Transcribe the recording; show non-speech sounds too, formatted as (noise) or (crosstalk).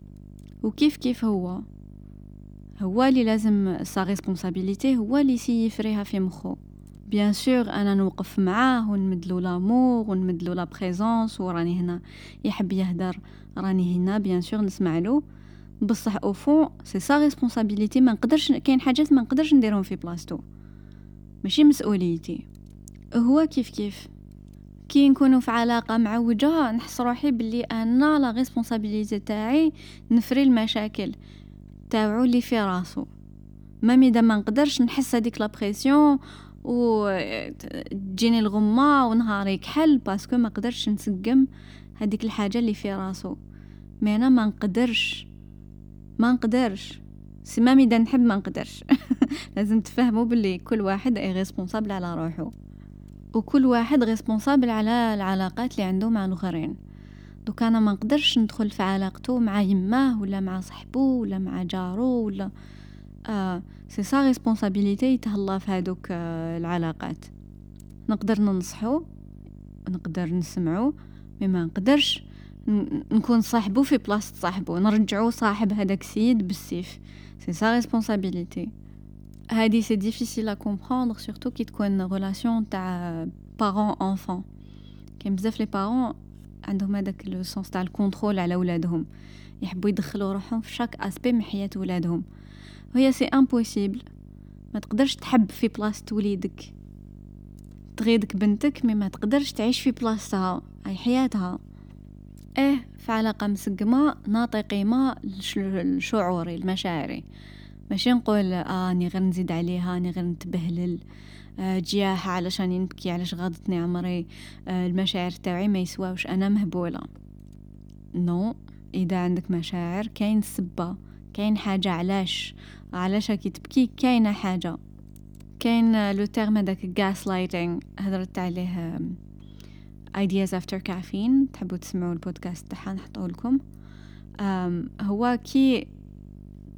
وكيف كيف هو هو اللي لازم سا غيسبونسابيليتي هو اللي سي يفريها في مخو بيان سير انا نوقف معاه ونمدلو لامور ونمدلو له وراني هنا يحب يهدر راني هنا بيان سير نسمع له بصح او سي سا ريسبونسابيلتي ما نقدرش كاين حاجات ما نقدرش نديرهم في بلاصتو ماشي مسؤوليتي هو كيف كيف كي نكونوا في علاقه مع وجهه نحس روحي بلي انا لا ريسبونسابيلتي تاعي نفري المشاكل تاعو اللي في راسو ما دا ما نقدرش نحس هذيك لابريسيون وتجيني الغمة ونهاري كحل باسكو ما قدرش نسقم هديك الحاجة اللي في راسو ما أنا ما نقدرش ما نقدرش سمامي دا نحب ما نقدرش (applause) لازم تفهموا بلي كل واحد اي غيسبونسابل على روحه وكل واحد غيسبونسابل على العلاقات اللي عنده مع الاخرين دوك انا ما نقدرش ندخل في علاقته مع يماه ولا مع صحبه ولا مع جاره ولا سي سا ريسبونسابيلتي يتهلا في هادوك العلاقات نقدر ننصحو نقدر نسمعو مي ما نقدرش نكون صاحبو في بلاصه صاحبو نرجعو صاحب هذاك السيد بالسيف سي سا ريسبونسابيلتي هادي سي ديفيسيل ا كومبراندر سورتو كي تكون ريلاسيون تاع بارون انفون كاين بزاف لي عندهم هذاك لو تاع الكنترول على ولادهم يحبوا يدخلوا روحهم في شاك اسبي من حياه ولادهم هي سي امبوسيبل ما تقدرش تحب في بلاصه وليدك تغيدك بنتك مي ما تقدرش تعيش في بلاصتها اي حياتها إيه في علاقه مسقمه ناطقي ما الشعوري المشاعري ماشي نقول اه اني غير نزيد عليها اني غير نتبهلل علشان نبكي علاش غاضتني عمري المشاعر تاعي ما يسواوش انا مهبوله نو no. اذا عندك مشاعر كاين سبه كاين حاجة علاش علاش كي تبكي كاينة حاجة كاين لو تيرم هداك غاس لايتينغ عليه ايدياز افتر كافين تحبوا تسمعوا البودكاست تاعها نحطولكم هو كي